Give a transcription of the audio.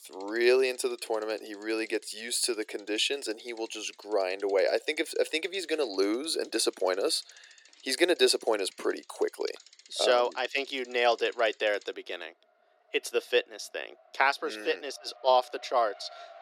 really into the tournament. He really gets used to the conditions and he will just grind away. i think if I think if he's gonna lose and disappoint us, he's gonna disappoint us pretty quickly so um, i think you nailed it right there at the beginning it's the fitness thing casper's mm. fitness is off the charts